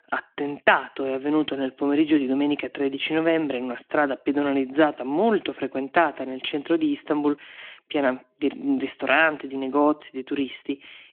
attentato è avvenuto nel pomeriggio di domenica 13 novembre in una strada pedonalizzata molto frequentata nel centro di Istanbul. Piena di ristoranti, di negozi, di turisti.